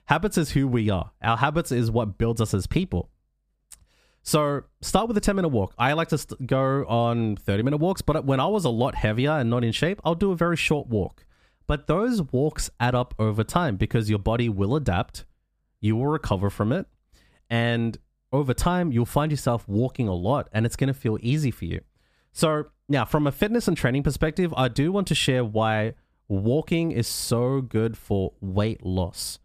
Habits is who we are. our habits is what builds us as people. So start with a 10 minute walk. I like to st- go on 30 minute walks, but when I was a lot heavier and not in shape, I'll do a very short walk. But those walks add up over time because your body will adapt. You will recover from it. And over time, you'll find yourself walking a lot. And it's going to feel easy for you. So, now from a fitness and training perspective, I do want to share why walking is so good for weight loss,